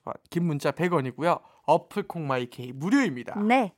50원, 긴 문자 100원이고요. 어플콩마이 케이크 무료입니다. 네.